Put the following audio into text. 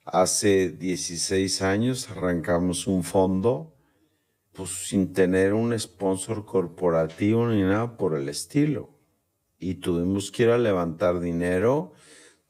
Hace 16 años arrancamos un fondo, pues sin tener un sponsor corporativo ni nada por el estilo. Y tuvimos que ir a levantar dinero,